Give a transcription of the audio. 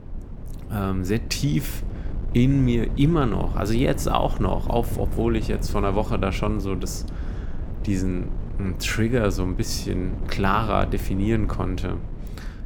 sehr tief in mir immer noch, also jetzt auch noch, auf, obwohl ich jetzt vor einer Woche da schon so das, diesen Trigger so ein bisschen klarer definieren konnte.